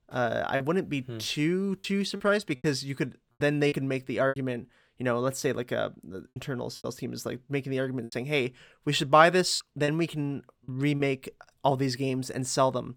Uh I wouldn't be hmm. too, too surprised because you could then they can make the argument, you know, let's say like a the internal sales team is like making the argument saying, Hey, we should buy this, then we can remake all these games and sell them